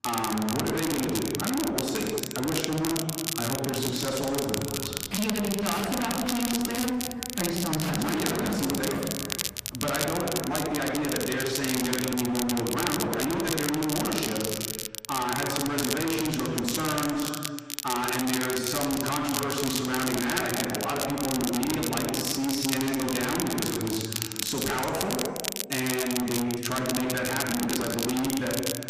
Um, what are they going to do? I don't know. We'll see. I wish them well. I hope their success all over the place. Do you have any thoughts about the changes there? Are you still in touch? Not with Not yet. Them? I got to see what they are. But I don't like the idea that they're saying they're going to be more middle ground. Look, I know that their new ownership uh, had some reservations or concerns. Uh, and there's some controversy surrounding that. I think a lot of people in the media like to see CNN go down because it was so powerful, and they tried to make that happen, because I believe that